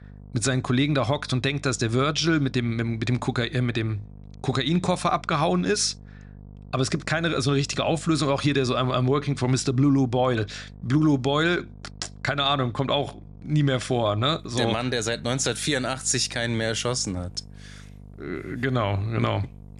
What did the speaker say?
mit seinen Kollegen da hockt und denkt, dass der Virgil mit dem, mit dem, Koka- äh, mit dem Kokainkoffer abgehauen ist. Aber es gibt keine so also richtige Auflösung. Auch hier der so: I'm, I'm working for Mr. Blue Boyle. Blue Boyle. Keine Ahnung, kommt auch nie mehr vor. Ne? So. Der Mann, der seit 1984 keinen mehr erschossen hat. Genau, genau.